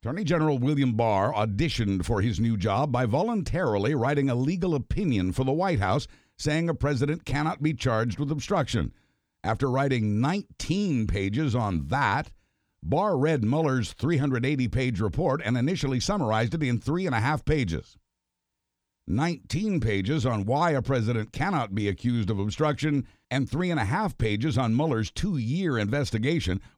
General William Barr auditioned for his new job by voluntarily writing a legal opinion for the White House saying a president cannot be charged with obstruction. After writing 19 pages on that, Barr read Mueller's 380 page report and initially summarized it in three and a half pages. 19 pages on why a president cannot be accused of obstruction, and three and a half pages on Mueller's two year investigation,